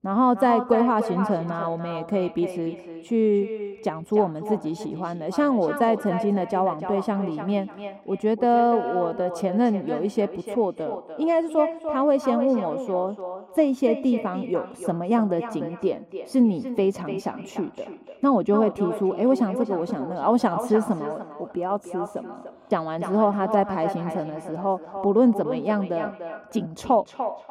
然后在规划行程啊，我们也可以彼此去讲出我们自己喜欢的。像我在曾经的交往对象里面。我觉得我的前任有一些不错的，应该是说他会先问我说，这些地方有什么样的景点是你非常想去的？那我就会提出，哎，我想这个，我想那个，啊、我想吃什么，我我不要吃什么。讲完之后，他在排行程的时候，不论怎么样的紧凑。